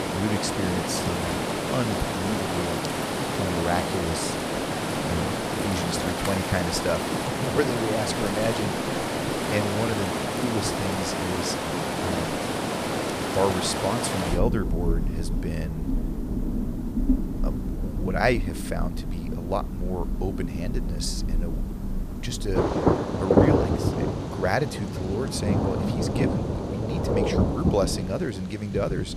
and we've experienced some unbelievable kind of miraculous, you know, Ephesians 320 kind of stuff, more than we ask or imagine, yep. and one of the coolest things is um, our response from the elder board has been a, what I have found to be a lot more open-handedness and a, just a a real ex- gratitude to the lord saying well if he's given we, we need to make sure we're blessing others and giving to others